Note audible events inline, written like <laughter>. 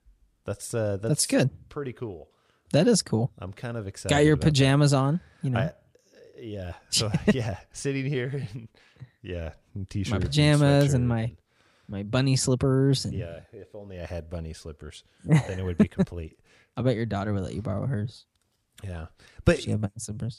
That's, uh, that's that's good. Pretty cool. That is cool. I'm kind of excited. Got your pajamas that. on, you know. I, yeah, so <laughs> yeah, sitting here, and, yeah, and t-shirt, my pajamas and, and my and... my bunny slippers. and Yeah, if only I had bunny slippers, then it would be complete. <laughs> I bet your daughter would let you borrow hers. Yeah, but she had bunny slippers.